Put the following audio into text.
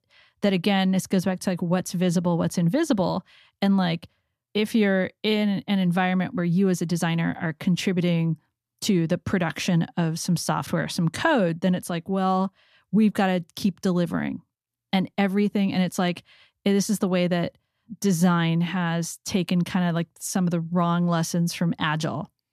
that again this goes back to like what's visible what's invisible and like if you're in an environment where you as a designer are contributing to the production of some software some code then it's like well we've got to keep delivering and everything and it's like this is the way that design has taken kind of like some of the wrong lessons from agile